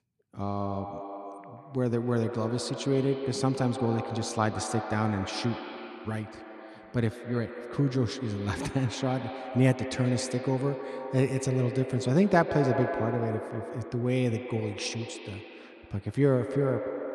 where their where their glove is situated because sometimes goalie can just slide the stick down and shoot right. But if you're right, if Kujo is a left hand shot and he had to turn his stick over, it's a little different. So I think that plays a big part of it. If if, if the way the goalie shoots the puck, if you're if you're, uh,